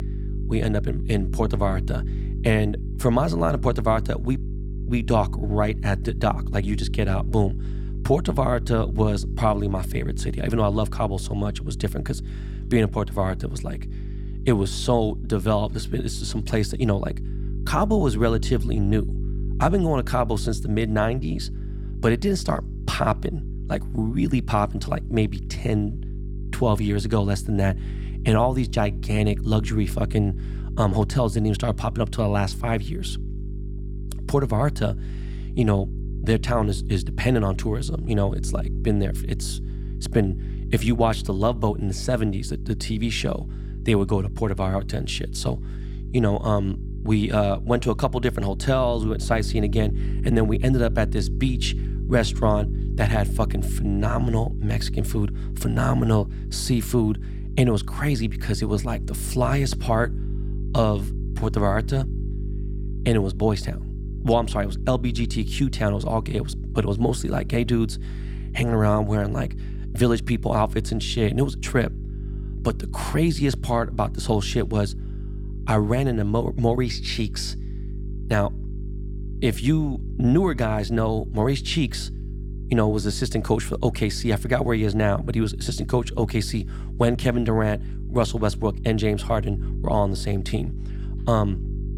we end up in, in Puerto Varta. And from Mazalana, to Puerto Varata, we we dock right at the dock. Like you just get out, boom. Puerto Varta was probably my favorite city. Even though I love Cabo so much, it was different because being in Puerto Varta was like, it was so developed. It's is some place that, you know, like Cabo was relatively new. I've been going to Cabo since the mid 90s, but it didn't start popping, like really popping until like maybe 10, 12 years ago, less than that. And all these gigantic luxury fucking um, hotels didn't even start popping up till the last five years. Puerto Varta, you know, their town is, is dependent on tourism. You know, it's like been there. It's, it's been, if you watched The Love Boat in the 70s, the, the TV show, they would go to Puerto Vallarta and shit. So, you know, um, we uh, went to a couple different hotels. We went sightseeing again. And then we ended up at this beach restaurant that had fucking phenomenal Mexican food, phenomenal seafood. And it was crazy because it was like the flyest part of Puerto Vallarta and it was Boys Town well, I'm sorry, it was LBGTQ town, it was all gay, it was, but it was mostly, like, gay dudes hanging around wearing, like, village people outfits and shit, and it was a trip, but the craziest part about this whole shit was I ran into Maurice Cheeks, now, if you newer guys know, Maurice Cheeks, you know, was assistant coach for OKC, I forgot where he is now, but he was assistant coach OKC when Kevin Durant, Russell Westbrook, and James Harden were all on the same team, um,